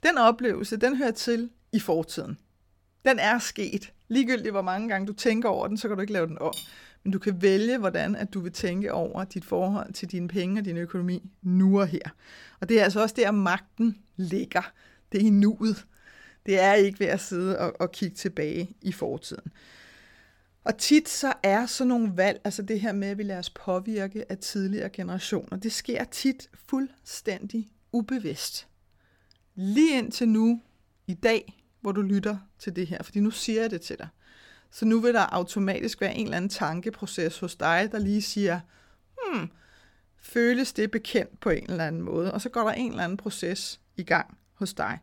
den oplevelse, den hører til i fortiden. Den er sket. Ligegyldigt, hvor mange gange du tænker over den, så kan du ikke lave den om. Men du kan vælge, hvordan at du vil tænke over dit forhold til dine penge og din økonomi nu og her. Og det er altså også der, magten ligger. Det er i nuet. Det er ikke ved at sidde og kigge tilbage i fortiden. Og tit så er sådan nogle valg, altså det her med, at vi lader os påvirke af tidligere generationer, det sker tit fuldstændig ubevidst. Lige indtil nu, i dag, hvor du lytter til det her, fordi nu siger jeg det til dig. Så nu vil der automatisk være en eller anden tankeproces hos dig, der lige siger, hmm, føles det bekendt på en eller anden måde, og så går der en eller anden proces i gang hos dig.